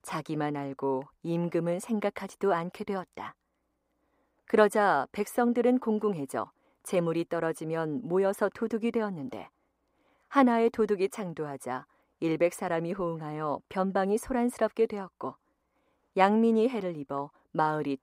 자기만 알고 임금을 생각하지도 않게 되었다. 그러자 백성들은 공공해져 재물이 떨어지면 모여서 도둑이 되었는데 하나의 도둑이 창도하자 100사람이 호응하여 변방이 소란스럽게 되었고 양민이 해를 입어 마을이